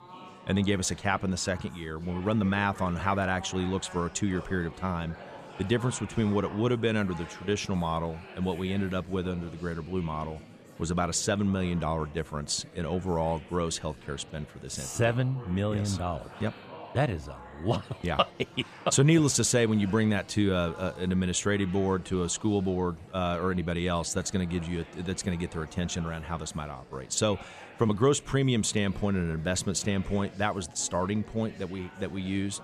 and then gave us a cap in the second year. When we run the math on how that actually looks for a two year period of time, the difference between what it would have been under the traditional model and what we ended up with under the Greater Blue model. Was about a seven million dollar difference in overall gross healthcare spend for this entity. Seven million dollars. Yes. Yep, that is a lot of yeah. money. So, needless to say, when you bring that to a, a, an administrative board, to a school board, uh, or anybody else, that's going to give you a, that's going to get their attention around how this might operate. So, from a gross premium standpoint and an investment standpoint, that was the starting point that we that we used